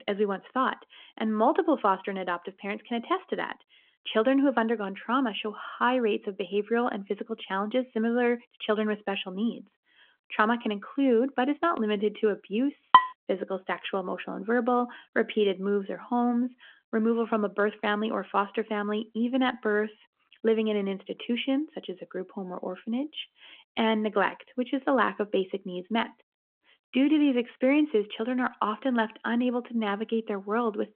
as we once thought, and multiple foster and adoptive parents can attest to that. Children who have undergone trauma show high rates of behavioral and physical challenges similar to children with special needs. Trauma can include, but is not limited to, abuse, physical, sexual, emotional, and verbal, repeated moves or homes, removal from a birth family or foster family, even at birth, living in an institution, such as a group home or orphanage, and neglect, which is the lack of basic needs met. Due to these experiences, children are often left unable to navigate their world with